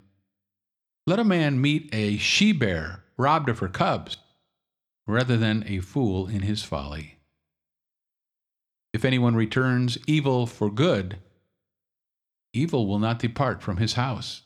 Let a man meet a she bear robbed of her cubs rather than a fool in his folly. If anyone returns evil for good, evil will not depart from his house.